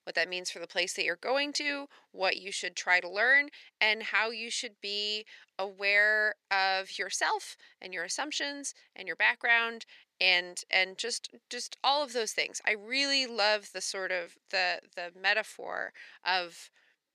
what that means for the place that you're going to what you should try to learn and how you should be aware of yourself and your assumptions and your background and and just just all of those things. I really love the sort of the, the metaphor of